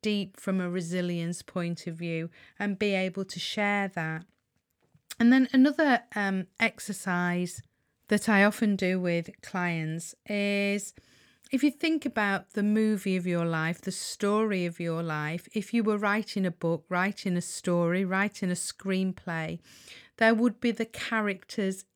deep from a resilience point of view and be able to share that. And then another um, exercise that I often do with clients is if you think about the movie of your life the story of your life if you were writing a book writing a story writing a screenplay there would be the characters